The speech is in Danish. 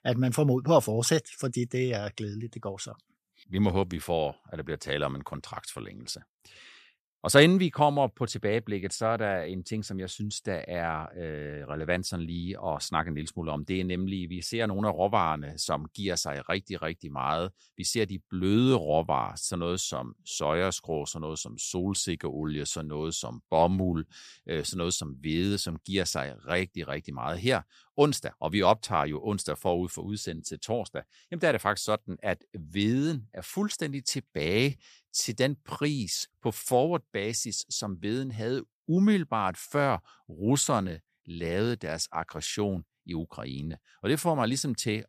at man får mod på at fortsætte, fordi det er glædeligt, det går så. Vi må håbe, vi får, at der bliver tale om en kontraktforlængelse. Og så inden vi kommer på tilbageblikket, så er der en ting, som jeg synes, der er relevant sådan lige at snakke en lille smule om. Det er nemlig, at vi ser nogle af råvarerne, som giver sig rigtig, rigtig meget. Vi ser de bløde råvarer, så noget som søjerskrå, så noget som solsikkerolie, så noget som bomuld, så noget som hvede, som giver sig rigtig, rigtig meget her onsdag, og vi optager jo onsdag forud for udsendelse til torsdag, jamen der er det faktisk sådan, at viden er fuldstændig tilbage til den pris på forward basis, som viden havde umiddelbart før russerne lavede deres aggression i Ukraine. Og det får mig ligesom til